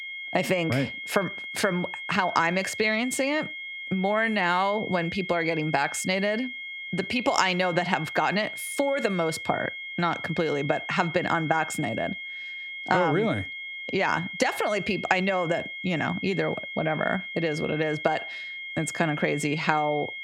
I think right. from from how I'm experiencing it more now when people are getting vaccinated the people i know that have gotten it for the most part not completely but have been unvaccinated oh um, really yeah definitely people i know that you know either whatever it is what it is but it's kind of crazy how